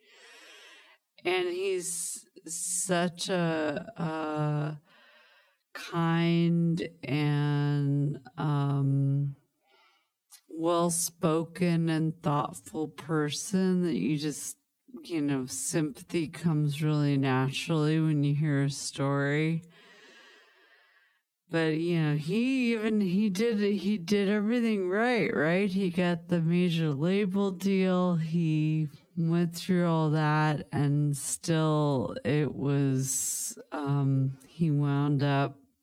and he's such a uh, kind and um, well spoken and thoughtful person that you just you know sympathy comes really naturally when you hear a story. But you know he even he did he did everything right, right? He got the major label deal, he went through all that, and still it was um, he wound up